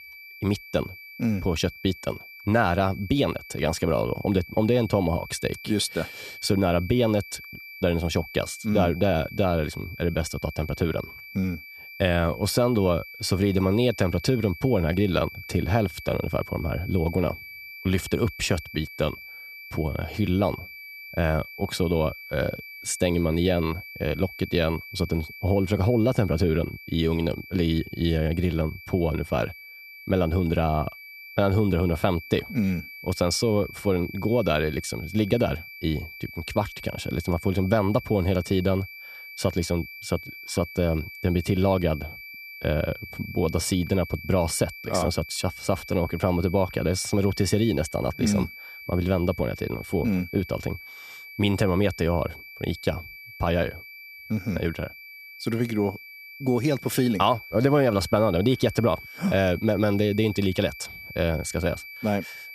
i mitten mm. på köttbiten nära benet är ganska bra. Då. Om, det, om det är en tomahawk steak, så är det nära benet, där den är som tjockast, mm. där, där, där liksom är det bäst att ha temperaturen. Mm. Eh, och Sen då så vrider man ner temperaturen på den här grillen till hälften ungefär på de här lågorna och lyfter upp köttbiten på den här hyllan. Eh, och så då, eh, stänger man igen eh, locket igen, så att den håller, försöker hålla temperaturen i, ugnen, eller i, i, i grillen på ungefär mellan 100 100-150. Mm. Och sen så får den gå där och liksom ligga där i typ en kvart kanske. Man får liksom vända på den hela tiden så att, liksom, så att, så att den blir tillagad eh, på båda sidorna på ett bra sätt. Liksom. Ja. Så att saften åker fram och tillbaka. Det är som ett rotisseri nästan, att liksom, mm. man vill vända på den hela tiden och få mm. ut allting. Min termometer jag har från ICA pajade ju mm-hmm. när jag gjorde det här. Så då fick du fick då gå helt på feeling? Ja, det var en jävla spännande. Men det gick jättebra, men, men det, det är inte lika lätt. Eh, ska säga. Nej.